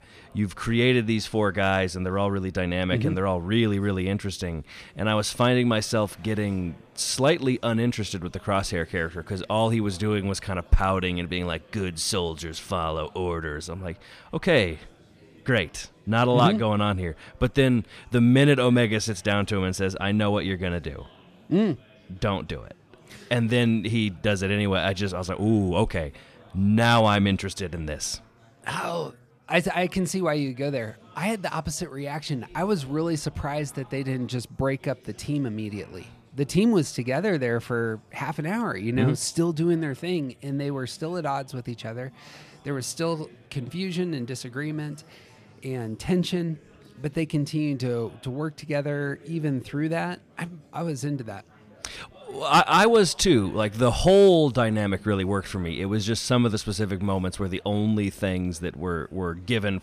you've created these four guys and they're all really dynamic mm-hmm. and they're all really, really interesting. And I was finding myself getting slightly uninterested with the crosshair character because all he was doing was kind of pouting and being like, good soldiers follow orders. I'm like, okay, great. Not a lot mm-hmm. going on here. But then the minute Omega sits down to him and says, I know what you're going to do, mm. don't do it. And then he does it anyway. I just, I was like, ooh, okay. Now I'm interested in this. Oh, I, I can see why you go there. I had the opposite reaction. I was really surprised that they didn't just break up the team immediately. The team was together there for half an hour, you know, mm-hmm. still doing their thing, and they were still at odds with each other. There was still confusion and disagreement and tension, but they continued to to work together even through that. I, I was into that. I, I was too like the whole dynamic really worked for me. It was just some of the specific moments where the only things that were were given